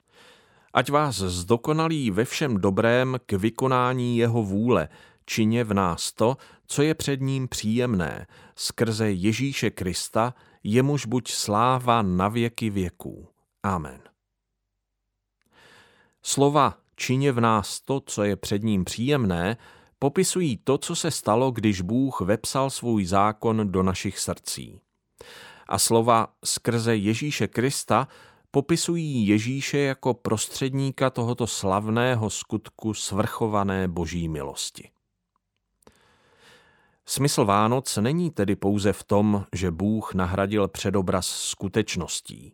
Ať vás zdokonalí ve všem dobrém k vykonání Jeho vůle. Čině v nás to, co je před ním příjemné. Skrze Ježíše Krista, jemuž buď sláva na věky věků. Amen. Slova čině v nás to, co je před ním příjemné, popisují to, co se stalo, když Bůh vepsal svůj zákon do našich srdcí. A slova skrze Ježíše Krista. Popisují Ježíše jako prostředníka tohoto slavného skutku svrchované Boží milosti. Smysl Vánoc není tedy pouze v tom, že Bůh nahradil předobraz skutečností.